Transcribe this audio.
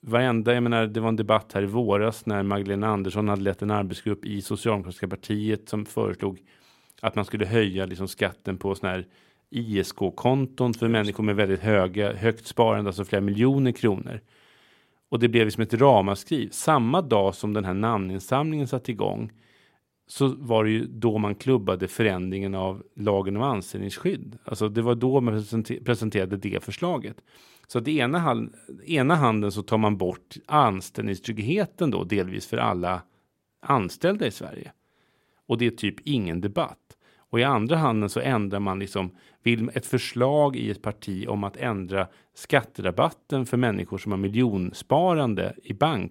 vad jag menar, det var en debatt här i våras när Magdalena Andersson hade lett en arbetsgrupp i socialdemokratiska partiet som föreslog att man skulle höja liksom skatten på ISK konton för mm. människor med väldigt höga högt sparande, alltså flera miljoner kronor. Och det blev som liksom ett skriv. Samma dag som den här namninsamlingen satt igång. Så var det ju då man klubbade förändringen av lagen om anställningsskydd. Alltså det var då man presenterade det förslaget. Så det ena handen ena handen så tar man bort anställningstryggheten då delvis för alla anställda i Sverige och det är typ ingen debatt och i andra handen så ändrar man liksom vill ett förslag i ett parti om att ändra skatterabatten för människor som har miljonsparande i